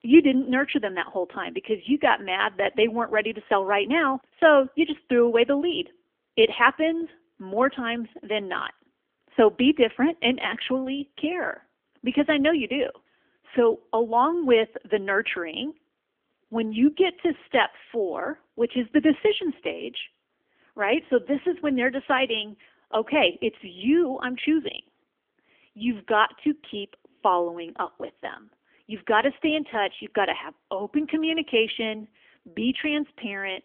You didn't nurture them that whole time because you got mad that they weren't ready to sell right now. So you just threw away the lead. It happens more times than not. So be different and actually care because I know you do. So, along with the nurturing, when you get to step four, which is the decision stage, right? So, this is when they're deciding, okay, it's you I'm choosing. You've got to keep following up with them. You've got to stay in touch. You've got to have open communication, be transparent,